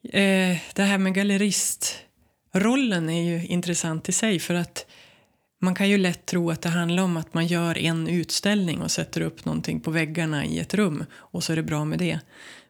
Det här med galleristrollen är ju intressant i sig, för att man kan ju lätt tro att det handlar om att man gör en utställning och sätter upp någonting på väggarna i ett rum och så är det bra med det.